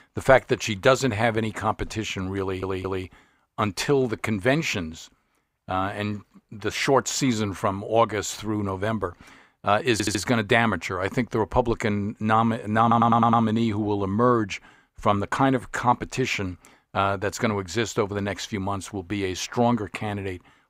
the fact that she doesn't have any competition really until the conventions. Uh, and the short season from August through November uh, is going to damage her. I think the Republican nom- nominee who will emerge from the kind of competition uh, that's going to exist over the next few months will be a stronger candidate,